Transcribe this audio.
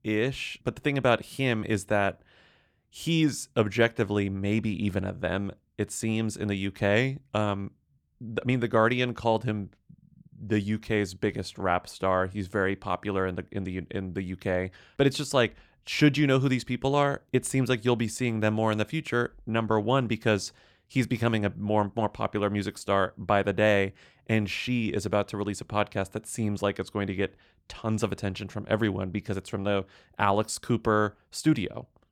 ish, but the thing about him is that. He's objectively maybe even a them, it seems, in the UK. Um, I mean, The Guardian called him the UK's biggest rap star. He's very popular in the, in, the, in the UK. But it's just like, should you know who these people are? It seems like you'll be seeing them more in the future, number one, because he's becoming a more more popular music star by the day. And she is about to release a podcast that seems like it's going to get tons of attention from everyone because it's from the Alex Cooper studio.